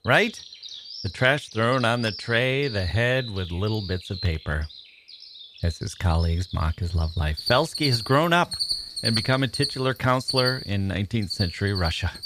right? The trash thrown on the tray, the head with little bits of paper. As his colleagues mock his love life, Felsky has grown up and become a titular counselor in 19th century Russia.